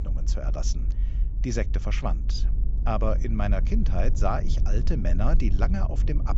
zu erlassen. Die Sekte verschwand. Aber in meiner Kindheit sah ich alte Männer, die lange auf dem